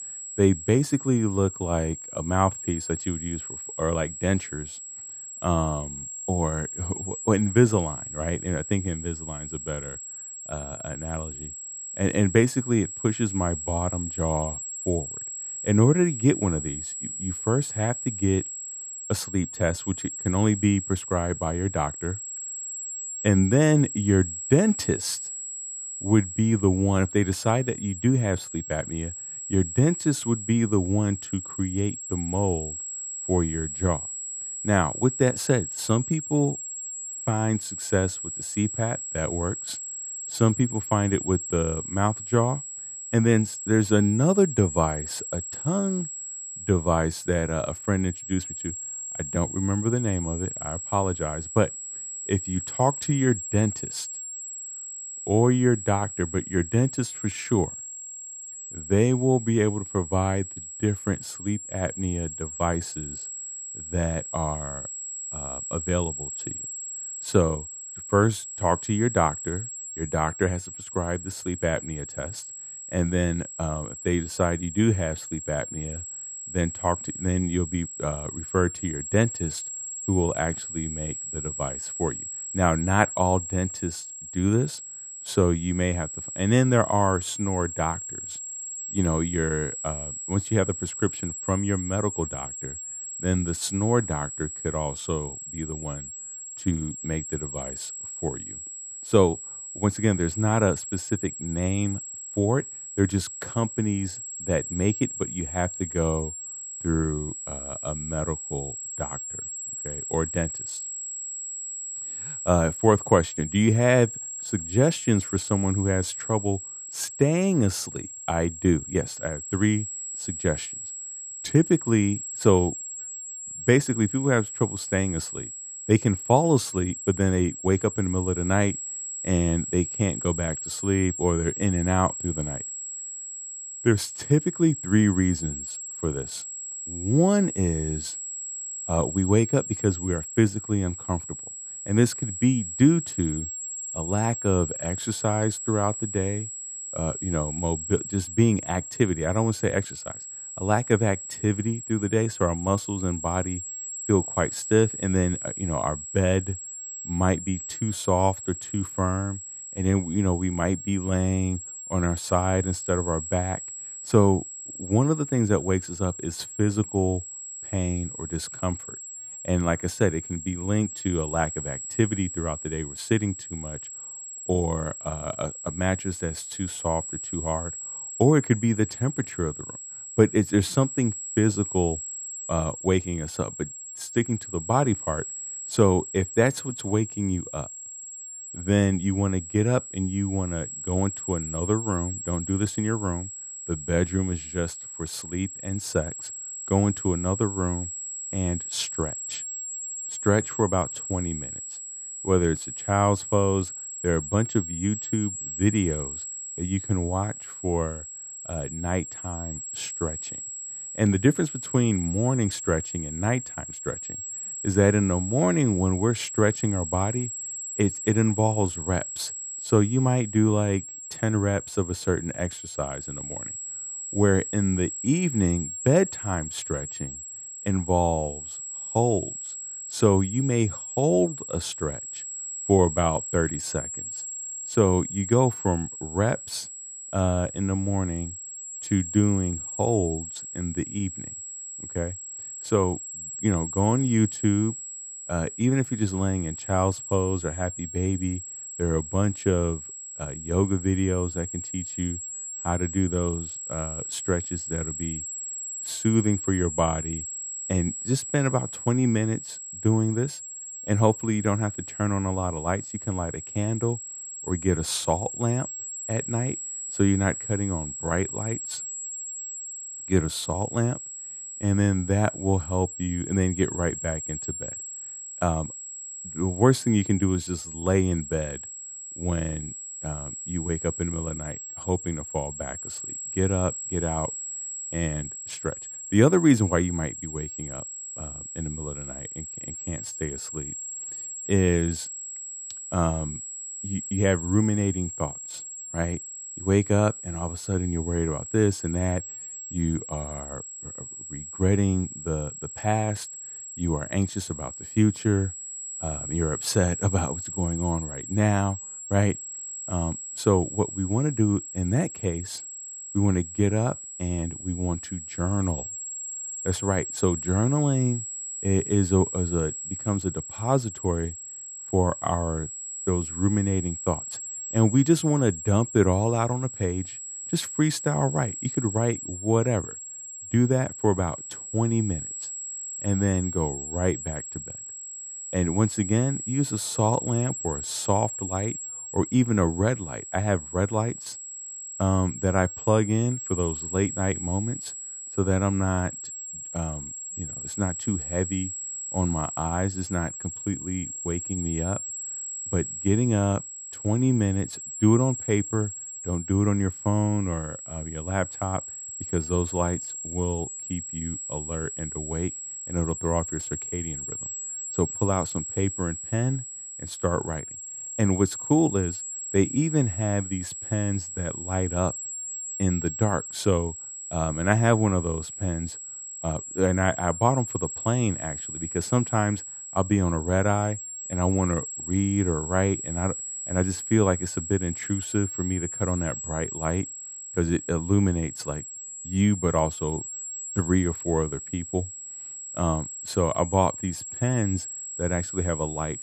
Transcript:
they basically look like a mouthpiece that you would use for, or like dentures, um, or, or Invisalign, right? And I think Invisalign is a better uh, analogy. And, and basically, it pushes my bottom jaw forward. In order to get one of these, you, you first have to get a sleep test, which it can only be prescribed by your doctor. And then your dentist would be the one, if they decide that you do have sleep apnea, your dentist would be the one to create the mold for your jaw. Now, with that said, some people find success with the CPAP, that works. Some people find it with the mouth jaw. And then there's another device, a tongue device that a friend introduced me to. I don't remember the name of it. I apologize. But if you talk to your dentist or your doctor, but your dentist for sure, they will be able to provide the different sleep apnea devices that are uh, available to you. So, first, talk to your doctor. Your doctor has to prescribe the sleep apnea test. And then uh, if they decide you do have sleep apnea, then talk to, then you'll be uh, referred to your dentist who will actually make the device for you. Now, not all dentists do this, so you may have to and then there are snore doctors. You know uh, Once you have the prescription from your medical doctor, then the snore doctor could also be the one to make the device for you. So once again, there's not a specific name for it. They're just companies that make it, but you have to go through uh, a medical doctor, okay, or a dentist. Uh, fourth question: Do you have suggestions for someone who has trouble staying asleep? I do. Yes, I have three suggestions. Typically, so basically, people have trouble staying asleep. They can fall asleep, but then they wake up in the middle of the night and they can't go back to sleep, or they're in and out through the night. There's typically three reasons for this. One is uh, we wake up because we are physically uncomfortable. And this could be due to a lack of exercise throughout the day, uh, you know, mobi- just being activity. I don't want to say exercise, a lack of activity through the day. So our muscles and body feel quite stiff. And then uh, you know, our bed might be too soft or too firm. And then you know, we might be laying on our side instead of our back. So, one of the things that wakes us up is physical pain or discomfort. And like I said, it can be linked to a lack of activity throughout the day, we're sitting too much, or uh, a, a mattress that's too soft or too hard, or it could be the temperature of the room. But it's, there's something physical uh, waking us up, but sticking to the body part. So, if that's what's waking you up, then you want to get up and you want to go into another room. Don't do this in your room the bedroom is just for sleep and sex go into another room and stretch stretch for about 20 minutes whether it's a child's pose there are a bunch of youtube videos that you can watch for uh, nighttime stretching and the difference between morning stretching and nighttime stretching is that in the morning when we're stretching our body it's, it involves reps so you might do like 10 reps of a certain exercise in the morning, where in the evening, bedtime stretching involves holds. So you may hold a stretch for about 30 seconds. So you go from reps uh, in the morning to doing holds in the evening. Okay. So, you know, go on YouTube. uh, Even if you're just laying in child's pose or happy baby, there are a bunch of uh, yoga videos that can teach you how to do those uh, stretches that'll be soothing for your body. And just spend about 20 minutes doing this. And hopefully, you don't have to turn on a lot of lights. You can light a candle or get a salt lamp at night so you're not cutting on bright lights. Get a salt lamp, and then that will help you. And then get right back into bed. Um, the worst thing you can do is just lay in bed when. Um, you wake up in the middle of the night hoping to fall back asleep. Get up, get out, and stretch. The other reason why you might be waking up uh, in the middle of the night and, and can't stay asleep is um, you, you have ruminating thoughts, right? You wake up and all of a sudden you're worried about this and that. You are regretting the, the past. You are anxious about the future. Um, you're upset about what's going on right now, right? Um, so what we want to do in that case we want to get up and we want to journal that's right so journaling is a, is a becomes a depository for our those ruminating thoughts and we just want to dump it all out on a page just freestyle write you could write whatever do that for about 20 minutes and then go right back to bed and once again use a salt lamp or a soft light Or even a red light. I have red lights um, that I plug in for those late night moments so that I'm not, um, you know, it's not too heavy on my eyes. It's not completely waking me up. But getting up 20 minutes, do it on paper. Don't do it on your phone or uh, your laptop because those lights will keep you alert and awake and it'll throw off your circadian rhythm. So pull out some paper and pen and start writing. And what's cool is they even have these pens that light up in the dark. So, um, and I have one of those pens, uh, and I, I bought them for the plane actually, because sometimes I'll be on a red eye and I want to read or write, and I and I just feel like it's a bit intrusive for me to cut on that bright light because it illuminates like you, but also three or four other people. Um, so I bought these pens that actually have a